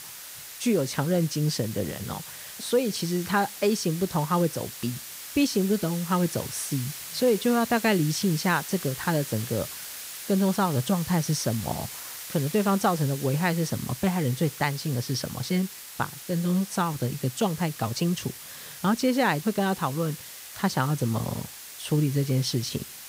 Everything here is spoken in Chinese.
、具有强韧精神的人哦。所以其实他 A 型不同，他会走 B。B 行不通，他会走 C，所以就要大概厘清一下这个他的整个跟踪骚扰的状态是什么，可能对方造成的危害是什么，被害人最担心的是什么，先把跟踪骚扰的一个状态搞清楚，然后接下来会跟他讨论他想要怎么处理这件事情。